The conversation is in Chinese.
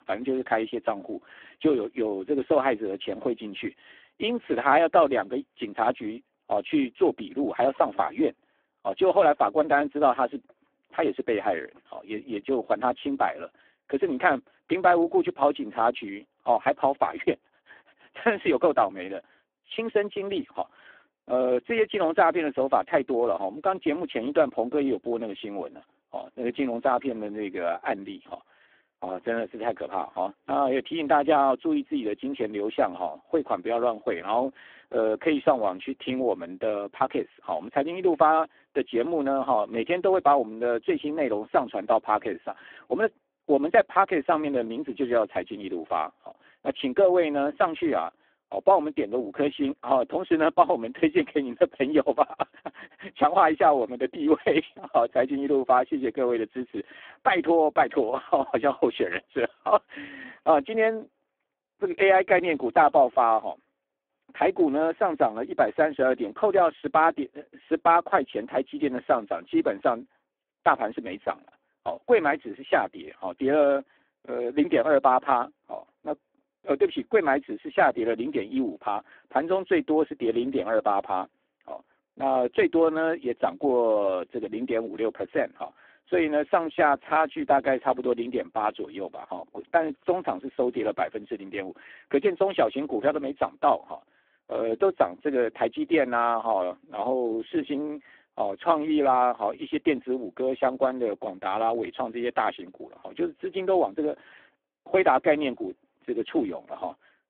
，反正就是开一些账户，就有有这个受害者的钱汇进去，因此他还要到两个警察局哦去做笔录，还要上法院哦，结果后来法官当然知道他是他也是被害人，好、哦、也也就还他清白了。可是你看，平白无故去跑警察局哦，还跑法院，呵呵真的是有够倒霉的。亲身经历哈、哦，呃，这些金融诈骗的手法太多了哈、哦。我们刚节目前一段，鹏哥也有播那个新闻呢。哦，那个金融诈骗的那个案例哈，啊、哦哦，真的是太可怕哈、哦。那也提醒大家要注意自己的金钱流向哈、哦，汇款不要乱汇，然后呃，可以上网去听我们的 pockets，好、哦，我们财经一路发的节目呢，哈、哦，每天都会把我们的最新内容上传到 pockets 上，我们的。我们在 Pocket 上面的名字就叫“财经一路发”。好，那请各位呢上去啊，好帮我们点个五颗星，好，同时呢帮我们推荐给您的朋友吧，强化一下我们的地位。好，财经一路发，谢谢各位的支持，拜托拜托好，好像候选人是。好啊，今天这个 AI 概念股大爆发，哈，台股呢上涨了一百三十二点，扣掉十八点十八块钱，台积电的上涨，基本上大盘是没涨了。好、哦，贵买指是下跌，好、哦、跌了呃零点二八趴。好、哦、那呃对不起，贵买指是下跌了零点一五趴。盘中最多是跌零点二八趴。好那最多呢也涨过这个零点五六 percent 哈，所以呢上下差距大概差不多零点八左右吧哈、哦，但是中场是收跌了百分之零点五，可见中小型股票都没涨到哈、哦，呃都涨这个台积电呐、啊、哈、哦，然后四星。好创意啦，好一些电子五歌相关的广达啦、伟创这些大型股了，好，就是资金都往这个辉达概念股这个簇拥了哈